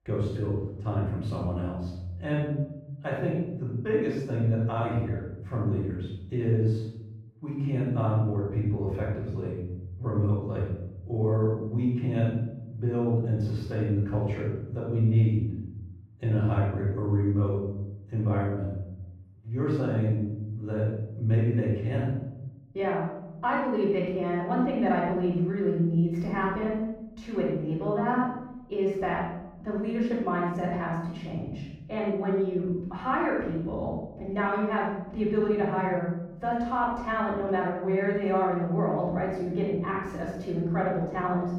go steal time from someone else. And I think the biggest thing that I hear from leaders is we can't onboard people effectively. Remotely, or we can't build and sustain the culture that we need in a hybrid or remote environment. You're saying that maybe they can. Yeah, I believe they can. One thing that I believe really needs to happen to enable that is that the leadership mindset has to change. And when you hire people, and now you have the ability to hire the top talent no matter where they are in the world, right? So you're getting access to incredible talent